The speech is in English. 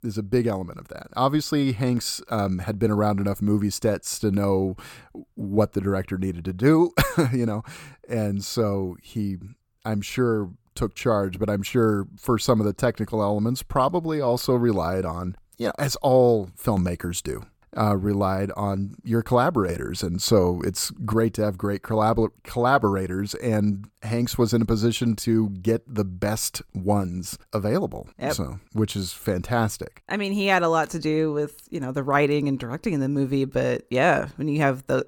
is a big element of that obviously hanks um, had been around enough movie sets to know what the director needed to do you know and so he i'm sure took charge but i'm sure for some of the technical elements probably also relied on you yeah. know as all filmmakers do uh, relied on your collaborators, and so it's great to have great collab- collaborators. And Hanks was in a position to get the best ones available, yep. so which is fantastic. I mean, he had a lot to do with you know the writing and directing in the movie, but yeah, when you have